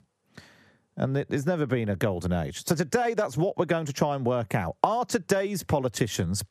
and there's never been a golden age. So today, that's what we're going to try and work out: are today's politicians